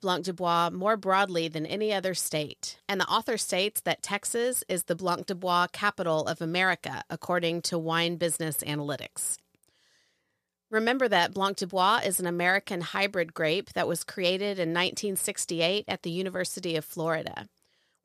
blanc de bois more broadly than any other state and the author states that texas is the blanc de bois capital of america according to wine business analytics Remember that Blanc de Bois is an American hybrid grape that was created in 1968 at the University of Florida.